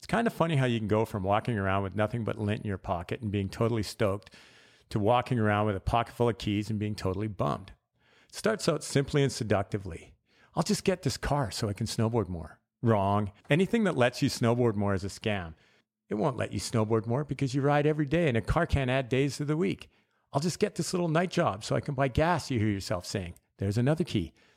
kind of funny how you can go from walking around with nothing but lint in your pocket and being totally stoked to walking around with a pocket full of keys and being totally bummed. It starts out simply and seductively. I'll just get this car so I can snowboard more. Wrong. Anything that lets you snowboard more is a scam. It won't let you snowboard more because you ride every day and a car can't add days to the week. I'll just get this little night job so I can buy gas, you hear yourself saying. There's another key.